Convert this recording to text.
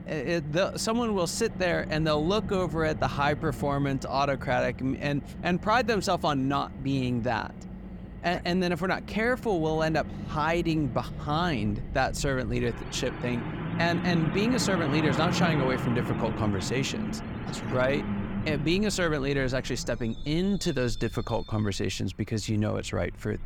it, the, someone will sit there and they'll look over at the high performance autocratic and and, and pride themselves on not being that and right. and then if we're not careful we'll end up hiding behind that servant leadership thing and and being a servant leader is not shying away from difficult conversations that's right right being a servant leader is actually stepping into those difficult conversations because you know it's right for